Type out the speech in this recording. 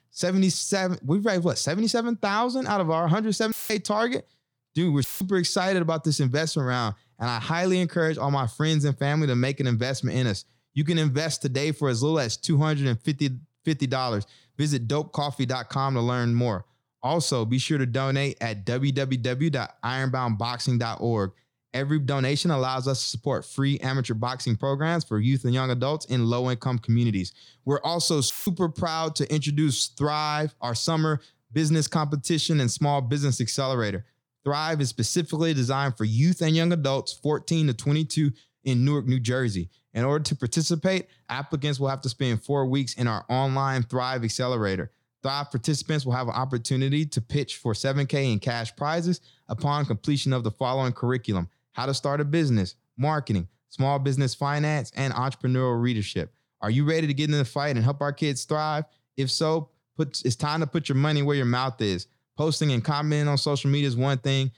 seventy-seven. We raised what seventy-seven thousand out of our hundred seventy-k target, dude. We're super excited about this investment round. And I highly encourage all my friends and family to make an investment in us. You can invest today for as little as $250. Visit dopecoffee.com to learn more. Also, be sure to donate at www.ironboundboxing.org. Every donation allows us to support free amateur boxing programs for youth and young adults in low income communities. We're also super proud to introduce Thrive, our summer business competition and small business accelerator. Thrive is specifically designed for youth and young adults 14 to 22 in Newark, New Jersey. In order to participate, applicants will have to spend four weeks in our online Thrive Accelerator. Thrive participants will have an opportunity to pitch for 7K in cash prizes upon completion of the following curriculum. How to start a business, marketing, small business finance, and entrepreneurial readership. Are you ready to get in the fight and help our kids thrive? If so, put, it's time to put your money where your mouth is posting and commenting on social media is one thing